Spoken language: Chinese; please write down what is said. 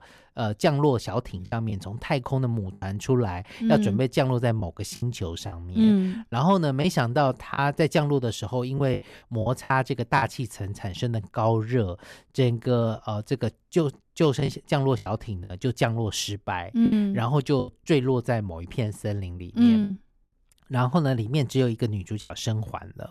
、呃降落小艇上面，从太空的母船出来、嗯，要准备降落在某个星球上面。嗯，然后呢，没想到他在降落的时候，因为摩擦这个大气层产生的高热，整个呃这个救救生降落小艇呢就降落失败，嗯，然后就坠落在某一片森林里面。嗯嗯然后呢，里面只有一个女主角生还